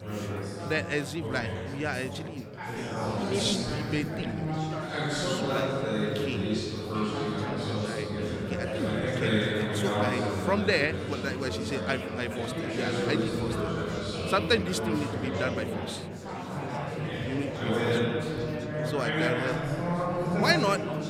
that as if like we are actually debating, uh, sh- debating you know. Mm. So like okay right, okay, I think you can do it. So I from there, what like what she said I I foster. Yeah, I did foster. Sometimes this thing Need to be done by force. you need to be forceful. So mm -hmm. I tell her, why not?